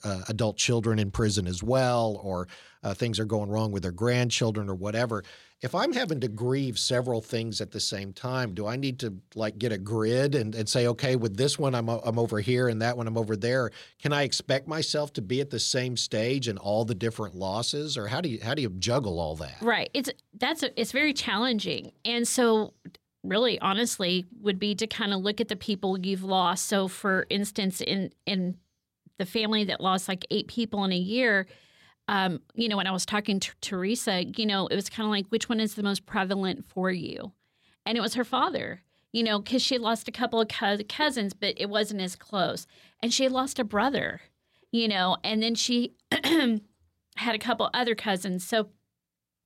adult children in prison as well, or uh, things are going wrong with their grandchildren or whatever. If I'm having to grieve several things at the same time, do I need to like get a grid and, and say, okay, with this one I'm o- I'm over here and that one I'm over there? Can I expect myself to be at the same stage and all the different losses, or how do you how do you juggle all that? Right, it's that's it's very challenging, and so really honestly would be to kind of look at the people you've lost so for instance in in the family that lost like eight people in a year um you know when i was talking to teresa you know it was kind of like which one is the most prevalent for you and it was her father you know because she lost a couple of cousins but it wasn't as close and she had lost a brother you know and then she had a couple other cousins so